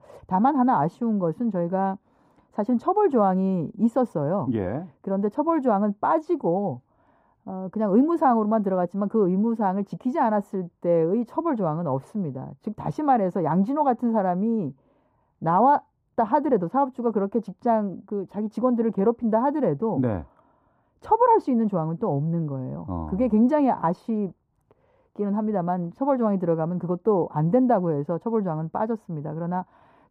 다만 하나 아쉬운 것은 저희가 사실 처벌 조항이 있었어요. 예. 그런데 처벌 조항은 빠지고 어 그냥 의무사항으로만 들어갔지만 그 의무사항을 지키지 않았을 때의 처벌 조항은 없습니다. 즉 다시 말해서 양진호 같은 사람이 나왔다 하더라도 사업주가 그렇게 직장 그 자기 직원들을 괴롭힌다 하더라도. 네. 처벌할 수 있는 조항은 또 없는 거예요. 그게 굉장히 아쉽기는 합니다만 처벌 조항이 들어가면 그것도 안 된다고 해서 처벌 조항은 빠졌습니다. 그러나